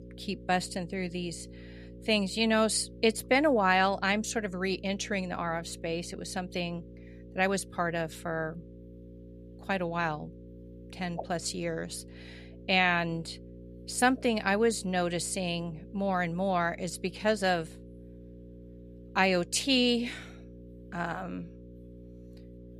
keep busting through these. Things you know, it's been a while. I'm sort of re-entering the RF space. It was something that I was part of for quite a while, ten plus years. And something I was noticing more and more is because of IoT, um,